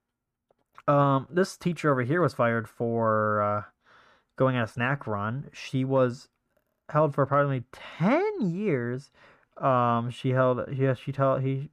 this teacher over here was fired for uh, going on a snack run. She was held for probably ten years. Um, she held yes yeah, she tell